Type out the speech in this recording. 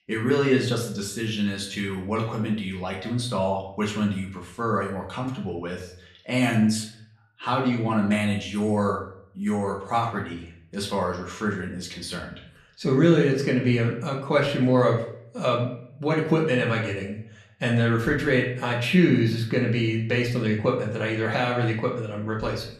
it really is just a decision as to what equipment do you like to install, which one do you prefer, are you more comfortable with, and how do you want to manage your your property as far as refrigerant is concerned? So, really, it's going to be a, a question more of um, what equipment am I getting, and the refrigerant I choose is going to be based on the equipment that I either have or the equipment that I'm replacing.